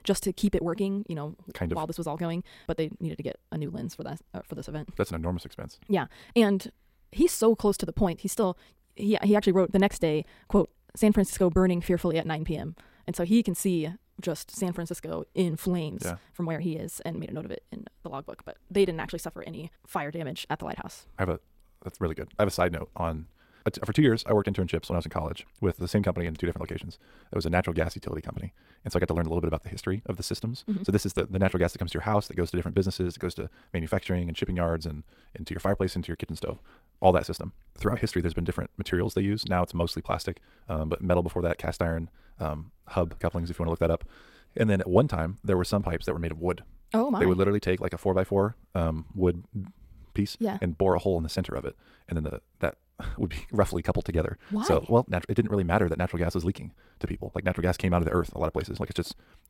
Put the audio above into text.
just to keep it working. You know, kind while of while this was all going. But they needed to get a new lens for that uh, for this event. That's an enormous expense. Yeah, and he's so close to the point. He still he he actually wrote the next day, quote, San Francisco burning fearfully at 9 p.m., and so he can see just San Francisco in flames yeah. from where he is and made a note of it in the logbook but they didn't actually suffer any fire damage at the lighthouse. I have a that's really good. I have a side note on uh, t- for 2 years I worked internships when I was in college with the same company in two different locations. It was a natural gas utility company. And so I got to learn a little bit about the history of the systems. Mm-hmm. So this is the the natural gas that comes to your house, that goes to different businesses, it goes to Manufacturing and shipping yards, and into your fireplace, into your kitchen stove, all that system. Throughout history, there's been different materials they use. Now it's mostly plastic, um, but metal before that, cast iron um, hub couplings. If you want to look that up, and then at one time there were some pipes that were made of wood. Oh my! They would literally take like a four by four um, wood piece yeah. and bore a hole in the center of it, and then the that. Would be roughly coupled together. Why? So, well, natu- it didn't really matter that natural gas was leaking to people. Like natural gas came out of the earth a lot of places. Like it's just it's